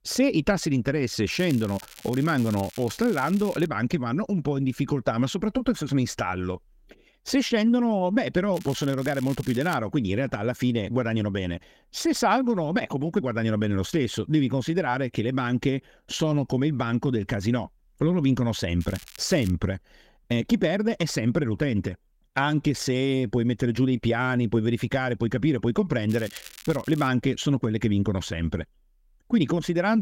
Se i tassi di interesse scendono o rimangono o stallando, le banche vanno un po' in difficoltà, ma soprattutto se sono in stallo. Se scendono, beh, però possono erogare molto più denaro, quindi in realtà alla fine guadagnano bene. Se salgono, beh, comunque guadagnano bene lo stesso. Devi considerare che le banche sono come il banco del casino. Loro vincono sempre, sempre. Eh, chi perde è sempre l'utente. Anche se puoi mettere giù dei piani, puoi verificare, puoi capire, puoi comprendere, però le banche sono quelle che vincono sempre. Quindi,